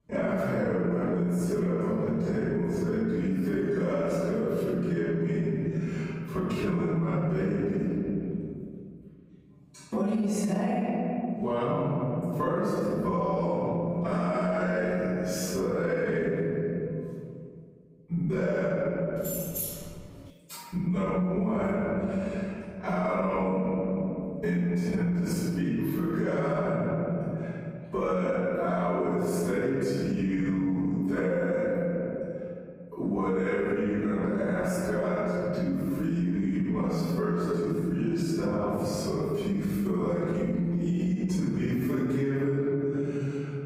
I've had women sit up on the table and say, Do you think God's going to forgive me for killing my baby? What do you say? Well, first of all, I say that number one, I don't intend to speak for God. But I would say to you that whatever you're going to ask God to do for you, you must first do for yourself. So if you feel like you need to be forgiven,